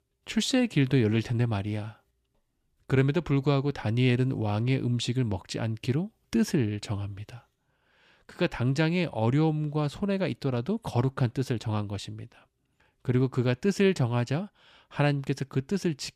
출세의 길도 열릴 텐데 말이야. 그럼에도 불구하고 다니엘은 왕의 음식을 먹지 않기로 뜻을 정합니다. 그가 당장의 어려움과 손해가 있더라도 거룩한 뜻을 정한 것입니다. 그리고 그가 뜻을 정하자 하나님께서 그 뜻을